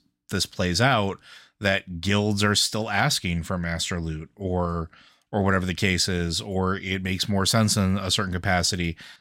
this plays out that guilds are still asking for master loot or or whatever the case is or it makes more sense in a certain capacity